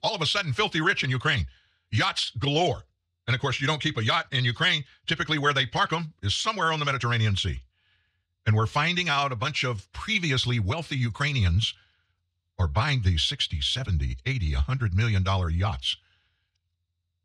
all of a sudden filthy rich in Ukraine. Yachts galore. And of course, you don't keep a yacht in Ukraine. Typically, where they park them is somewhere on the Mediterranean Sea. And we're finding out a bunch of previously wealthy Ukrainians are buying these 60, 70, 80, 100 million dollar yachts.